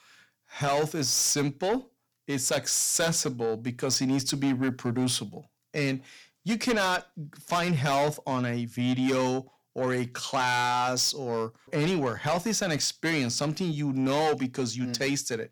Health is simple, it's accessible because it needs to be reproducible. And you cannot find health on a video or a class or anywhere health is an experience something you know because you mm. tasted it